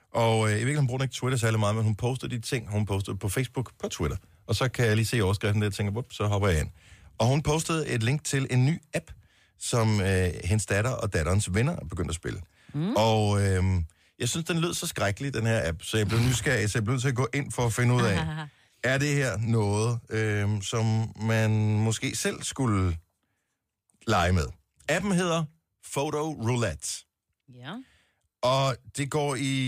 Og øh, i virkeligheden bruger hun ikke Twitter særlig meget, men hun poster de ting, hun poster på Facebook på Twitter. Og så kan jeg lige se overskriften, der, jeg tænker, så hopper jeg ind. Og hun postede et link til en ny app, som øh, hendes datter og datterens venner begyndt at spille. Mm. Og øh, jeg synes, den lød så skrækkelig, den her app, så jeg blev nysgerrig, så jeg blev nødt til at gå ind for at finde ud af, er det her noget, øh, som man måske selv skulle lege med? Appen hedder Photo Roulette. Ja. Yeah. Og det går i